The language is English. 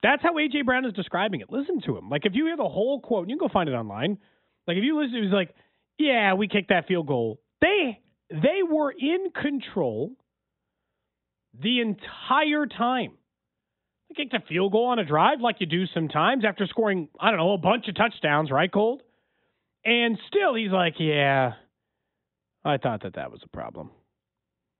That's how AJ Brown is describing it. Listen to him. Like, if you hear the whole quote, and you can go find it online. Like, if you listen, to he's like, yeah, we kicked that field goal. They they were in control the entire time. They kicked a field goal on a drive, like you do sometimes after scoring. I don't know a bunch of touchdowns, right, cold, and still he's like, yeah. I thought that that was a problem,